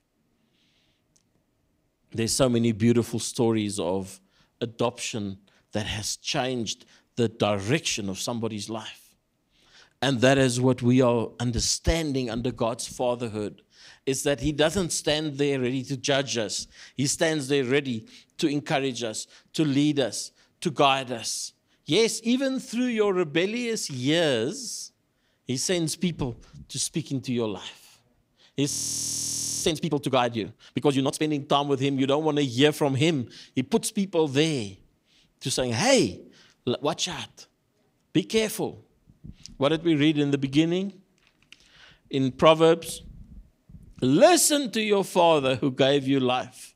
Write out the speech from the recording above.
there's so many beautiful stories of adoption that has changed the direction of somebody's life and that is what we are understanding under God's fatherhood. Is that He doesn't stand there ready to judge us. He stands there ready to encourage us, to lead us, to guide us. Yes, even through your rebellious years, He sends people to speak into your life. He sends people to guide you because you're not spending time with Him. You don't want to hear from Him. He puts people there to say, hey, watch out, be careful. What did we read in the beginning? In Proverbs, "Listen to your father who gave you life,